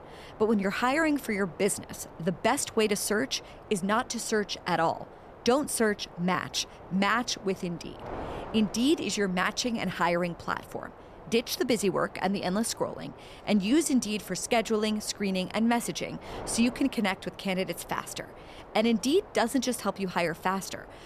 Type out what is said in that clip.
But when you're hiring for your business, the best way to search is not to search at all. Don't search, match. Match with Indeed. Indeed is your matching and hiring platform. Ditch the busy work and the endless scrolling, and use Indeed for scheduling, screening, and messaging so you can connect with candidates faster. And Indeed doesn't just help you hire faster.